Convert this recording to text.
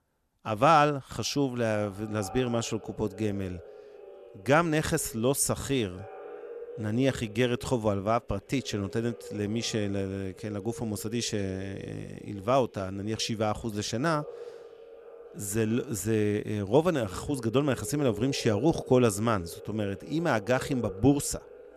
אבל חשוב להסביר משהו על קופות גמל. גם נכס לא שכיר, נניח איגרת חוב או הלוואה פרטית שנותנת למי ש... כן, לגוף המוסדי שהלווה אותה, נניח 7% לשנה, זה, זה רוב אחוז גדול מהיחסים האלה עוברים שיערוך כל הזמן. זאת אומרת, אם האג"חים בבורסה